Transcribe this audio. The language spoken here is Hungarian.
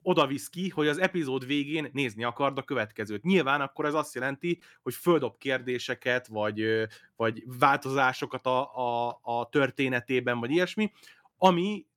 oda visz ki, hogy az epizód végén nézni akard a következőt. Nyilván akkor ez azt jelenti, hogy földob kérdéseket, vagy vagy változásokat a, a, a történetében, vagy ilyesmi, ami